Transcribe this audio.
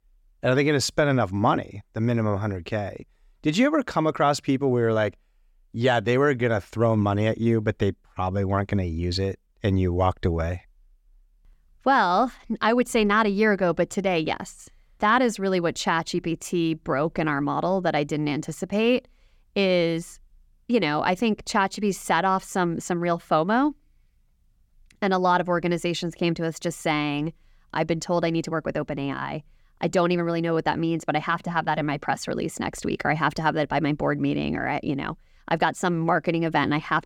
And are they going to spend enough money, the minimum 100K? Did you ever come across people where you like, yeah, they were going to throw money at you, but they probably weren't going to use it and you walked away? Well, I would say not a year ago, but today, yes. That is really what GPT broke in our model that I didn't anticipate. Is you know I think ChatGPT set off some some real FOMO, and a lot of organizations came to us just saying, "I've been told I need to work with OpenAI. I don't even really know what that means, but I have to have that in my press release next week, or I have to have that by my board meeting, or at, you know I've got some marketing event and I